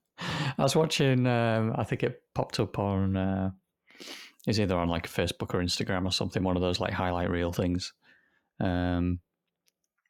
I was watching. Um, I think it popped up on. Uh, is either on like Facebook or Instagram or something? One of those like highlight reel things. Um